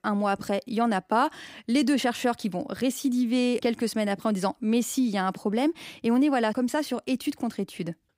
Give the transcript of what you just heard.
un mois après il y en a pas, les deux chercheurs qui vont récidiver quelques semaines après en disant mais si il y a un problème et on est voilà comme ça sur étude contre étude.